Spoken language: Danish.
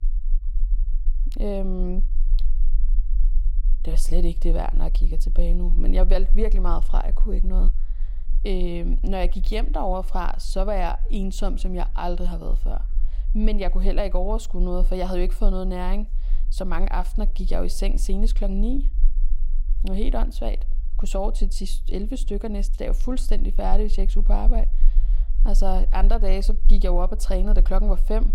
det var slet ikke det værd, når jeg kigger tilbage nu. Men jeg valgte virkelig meget fra, jeg kunne ikke noget. Øhm, når jeg gik hjem derovre fra, så var jeg ensom, som jeg aldrig har været før. Men jeg kunne heller ikke overskue noget, for jeg havde jo ikke fået noget næring. Så mange aftener gik jeg jo i seng senest kl. 9. Det var helt åndssvagt. og kunne sove til de 11 stykker næste dag, fuldstændig færdig, hvis jeg ikke skulle på arbejde. Altså andre dage, så gik jeg jo op og trænede, da klokken var fem,